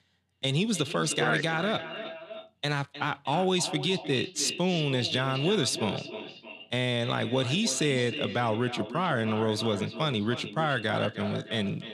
and he was the first guy right. that got up and I, I always forget that spoon is john witherspoon and like what he said about Richard Pryor in the roast wasn't funny. Richard Pryor got up and was and